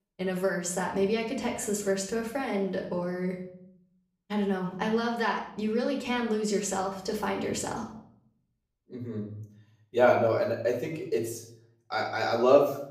in a verse that maybe I could text this verse to a friend, or I don't know. I love that you really can lose yourself to find yourself. Mm-hmm. Yeah, no, and I think it's I, I love